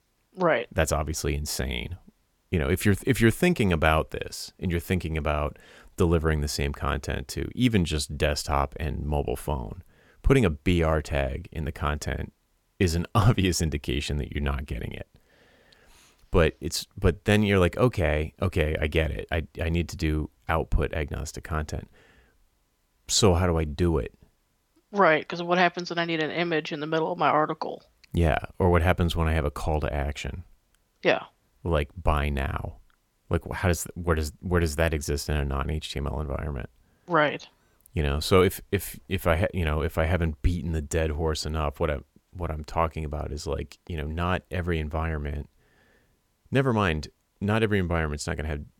Right. That's obviously insane. You know, if you're if you're thinking about this and you're thinking about delivering the same content to even just desktop and mobile phone, putting a BR tag in the content is an obvious indication that you're not getting it. But it's but then you're like, okay, okay, I get it. I, I need to do output agnostic content. So how do I do it? right because what happens when i need an image in the middle of my article yeah or what happens when i have a call to action yeah like buy now like how does that, where does where does that exist in a non html environment right you know so if if if i ha- you know if i haven't beaten the dead horse enough what i what i'm talking about is like you know not every environment never mind not every environment's not going to have